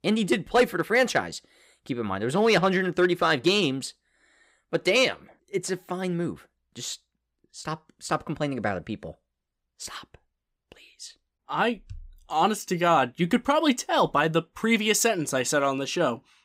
And he did play for the franchise, keep in mind. There's only 135 games, but damn, it's a fine move. Just stop, stop complaining about it, people. Stop, please. I, honest to God, you could probably tell by the previous sentence I said on the show.